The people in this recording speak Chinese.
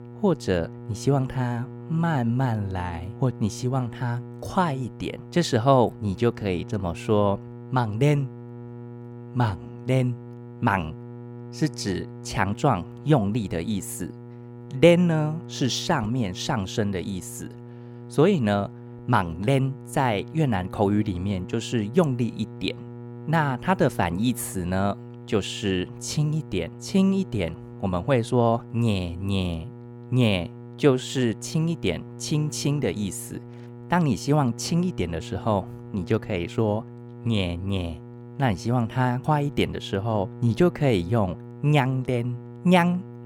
，或者你希望他慢慢来，或你希望他。快一点，这时候你就可以这么说：“猛练，猛练，猛”是指强壮、用力的意思。呢“练”呢是上面上升的意思，所以呢，“猛练”在越南口语里面就是用力一点。那它的反义词呢，就是轻一点、轻一点。我们会说：“捏捏捏”，就是轻一点、轻轻的意思。当你希望轻一点的时候，你就可以说“捏捏”。那你希望它快一点的时候，你就可以用 y a